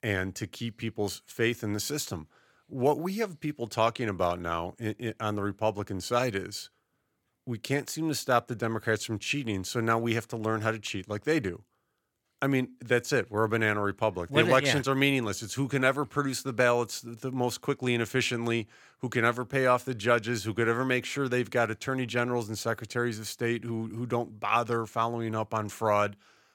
and to keep people's faith in the system. What we have people talking about now on the Republican side is we can't seem to stop the Democrats from cheating. So now we have to learn how to cheat like they do. I mean that's it we're a banana republic the Would elections it, yeah. are meaningless it's who can ever produce the ballots the most quickly and efficiently who can ever pay off the judges who could ever make sure they've got attorney generals and secretaries of state who who don't bother following up on fraud